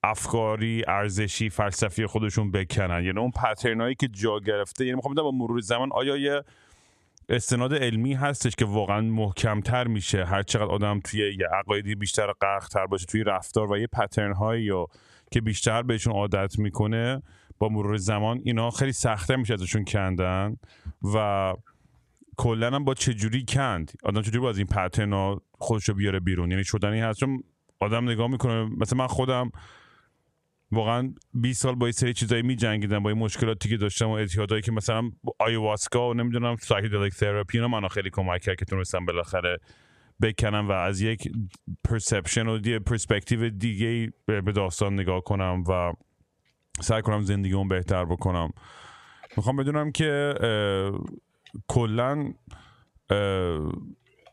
افکاری ارزشی فلسفی خودشون بکنن یعنی اون پترن هایی که جا گرفته یعنی میخوام با مرور زمان آیا یه استناد علمی هستش که واقعا محکمتر تر میشه هر چقدر آدم توی یه عقایدی بیشتر قاطع تر باشه توی رفتار و یه پترن هایی که بیشتر بهشون عادت میکنه با مرور زمان اینا خیلی سخته میشه ازشون کندن و کلا هم با چه کند آدم چجوری با از این پترن ها خودشو بیاره بیرون یعنی شدنی هست چون آدم نگاه میکنه مثلا من خودم واقعا 20 سال با این سری چیزایی میجنگیدم با این مشکلاتی که داشتم و اعتیادایی که مثلا آیواسکا و نمیدونم سایکی دلک تراپی من منو خیلی کمک کرد که تونستم بالاخره بکنم و از یک پرسپشن و یه پرسپکتیو دیگه به داستان نگاه کنم و سعی کنم زندگیم بهتر بکنم میخوام بدونم که کلا